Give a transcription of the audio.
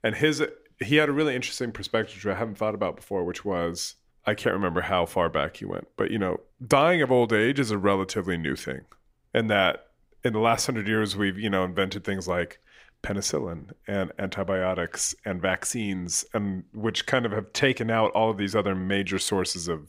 and his he had a really interesting perspective which I haven't thought about before, which was. I can't remember how far back he went, but you know, dying of old age is a relatively new thing. And that in the last hundred years, we've you know invented things like penicillin and antibiotics and vaccines, and which kind of have taken out all of these other major sources of